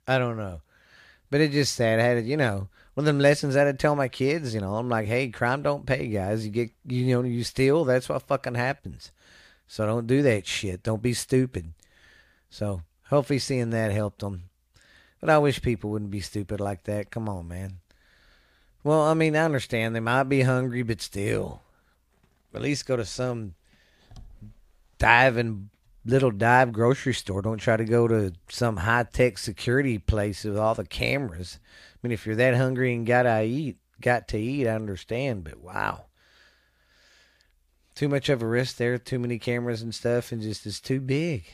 I don't know. But it just said I had, you know, one of them lessons I'd tell my kids, you know, I'm like, hey, crime don't pay guys. You get you know, you steal, that's what fucking happens. So don't do that shit. Don't be stupid. So hopefully seeing that helped them. But I wish people wouldn't be stupid like that. Come on, man. Well, I mean, I understand they might be hungry, but still. At least go to some diving Little dive grocery store. Don't try to go to some high tech security place with all the cameras. I mean if you're that hungry and gotta eat got to eat, I understand, but wow. Too much of a risk there, too many cameras and stuff, and just it's too big.